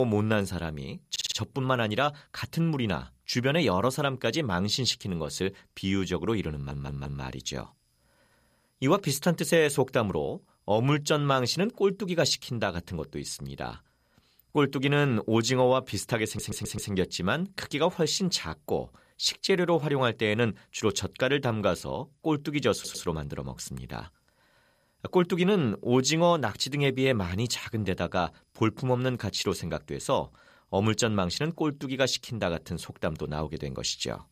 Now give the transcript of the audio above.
못난 사람이 저뿐만 아니라 같은 물이나 주변의 여러 사람까지 망신시키는 것을 비유적으로 이루는 말이죠. 이와 비슷한 뜻의 속담으로 어물전 망신은 꼴뚜기가 시킨다 같은 것도 있습니다. 꼴뚜기는 오징어와 비슷하게 생겼지만 크기가 훨씬 작고 식재료로 활용할 때에는 주로 젓갈을 담가서 꼴뚜기젓으로 만들어 먹습니다. 꼴뚜기는 오징어 낙지 등에 비해 많이 작은 데다가 볼품없는 가치로 생각돼서 어물전 망신은 꼴뚜기가 시킨다 같은 속담도 나오게 된 것이죠.